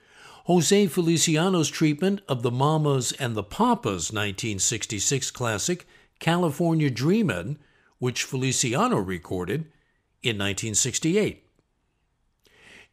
Jose Feliciano's treatment of the Mamas and the Papas 1966 classic California Dreamin', which Feliciano recorded in 1968.